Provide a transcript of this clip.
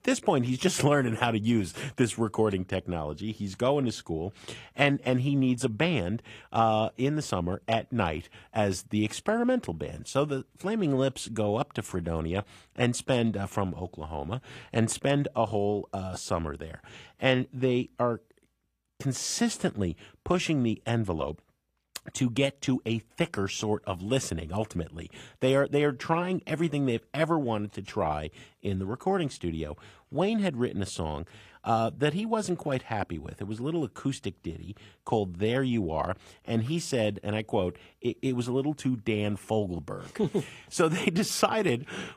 this point, he's just learning how to use this recording technology. He's going to school, and, and he needs a band uh, in the summer at night as the experimental band. So the Flaming Lips go up to Fredonia and spend uh, from Oklahoma and spend a whole uh, summer there. And they are consistently pushing the envelope to get to a thicker sort of listening ultimately they are they are trying everything they've ever wanted to try in the recording studio, Wayne had written a song uh, that he wasn't quite happy with. It was a little acoustic ditty called "There You Are," and he said, and I quote, "It, it was a little too Dan Fogelberg." so they decided,